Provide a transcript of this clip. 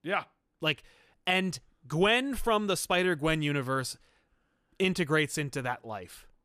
yeah like and gwen from the spider-gwen universe integrates into that life